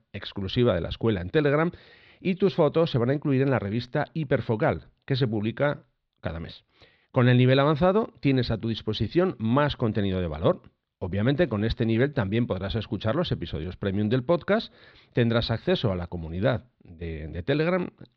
exclusiva de la escuela en Telegram y tus fotos se van a incluir en la revista Hiperfocal que se publica cada mes. Con el nivel avanzado tienes a tu disposición más contenido de valor. Obviamente con este nivel también podrás escuchar los episodios premium del podcast, tendrás acceso a la comunidad de, de Telegram